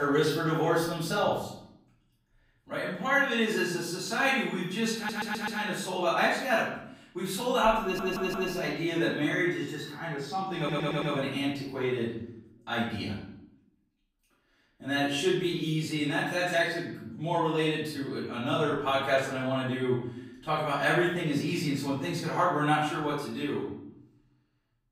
risk for divorce themselves. Right? And part of it is, as a society, we've just kind of sold out. I actually had a, we've sold out to this idea that marriage is just kind of something of an antiquated idea and that it should be easy and that's, that's actually more related to a, another podcast that i want to do talk about everything is easy and so when things get hard we're not sure what to do